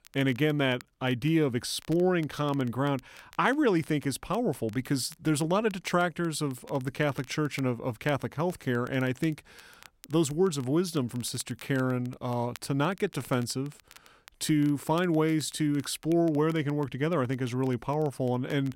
and again, that idea of exploring common ground, I really think is powerful because there's a lot of detractors of of the Catholic Church and of, of Catholic health care. and I think those words of wisdom from Sister Karen uh, to not get defensive. To find ways to explore where they can work together, I think is really powerful. And, and